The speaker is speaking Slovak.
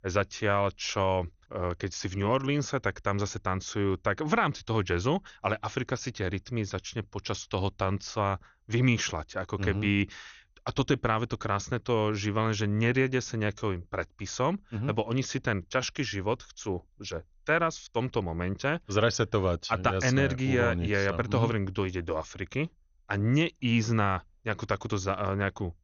zatiaľ čo keď si v New Orleans, tak tam zase tancujú tak v rámci toho jazzu, ale Afrika si tie rytmy začne počas toho tanca vymýšľať, ako keby mm-hmm. A toto je práve to krásne, to živalné, že neriede sa nejakým predpisom, mm-hmm. lebo oni si ten ťažký život chcú, že teraz v tomto momente... Zresetovať. A tá jasne, energia je, sa. ja preto mm-hmm. hovorím, kto ide do Afriky a neízna nejakú, takúto za, nejakú